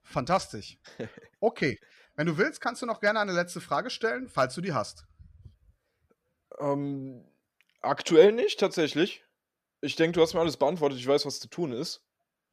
Fantastisch. Okay. Wenn du willst, kannst du noch gerne eine letzte Frage stellen, falls du die hast. Ähm, aktuell nicht, tatsächlich. Ich denke, du hast mir alles beantwortet. Ich weiß, was zu tun ist.